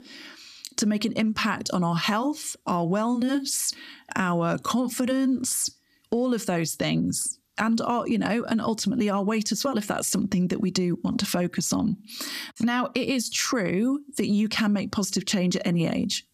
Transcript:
to make an impact on our health our wellness our confidence all of those things and our you know and ultimately our weight as well if that's something that we do want to focus on now it is true that you can make positive change at any age